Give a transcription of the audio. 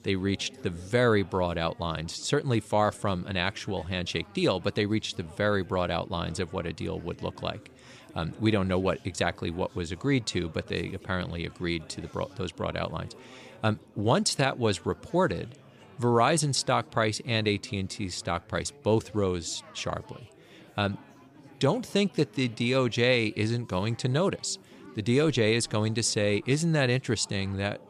they reached the very broad outlines, certainly far from an actual handshake deal, but they reached the very broad outlines of what a deal would look like. Um, we don't know what exactly what was agreed to, but they apparently agreed to the bro- those broad outlines. Um, once that was reported, Verizon stock price and AT and T stock price both rose sharply. Um, don't think that the DOJ isn't going to notice the doj is going to say, isn't that interesting that